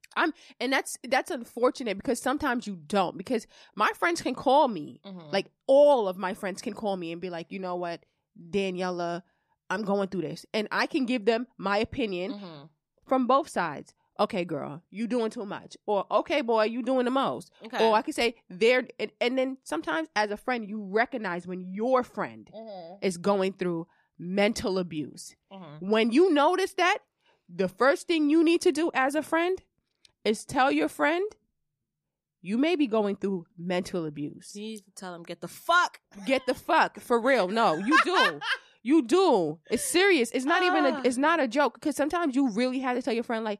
and that's that's unfortunate because sometimes you don't because my friends can call me mm-hmm. like all of my friends can call me and be like, you know what, Daniela, I'm going through this and I can give them my opinion. Mm-hmm from both sides. Okay, girl, you doing too much. Or okay, boy, you doing the most. Okay. Or I can say there and, and then sometimes as a friend you recognize when your friend mm-hmm. is going through mental abuse. Mm-hmm. When you notice that, the first thing you need to do as a friend is tell your friend you may be going through mental abuse. You need to tell him, get the fuck, get the fuck. For real. No, you do. You do. It's serious. It's not uh, even. A, it's not a joke. Because sometimes you really have to tell your friend,